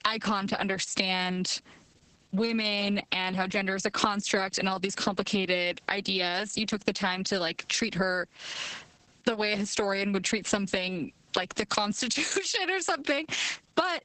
icon to understand women and how gender is a construct and all these complicated ideas. You took the time to like treat her the way a historian would treat something like the Constitution or something. But